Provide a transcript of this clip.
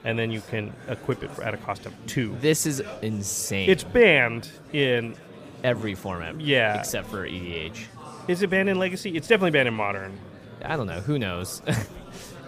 And then you can equip it for at a cost of two. This is insane. It's banned in every format. Yeah. Except for EDH. Is it banned in Legacy? It's definitely banned in Modern. I don't know. Who knows?